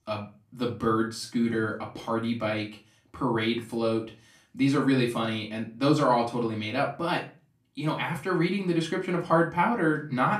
a the bird scooter, a party bike, parade float. These are really funny and those are all totally made up, but you know, after reading the description of hard powder, not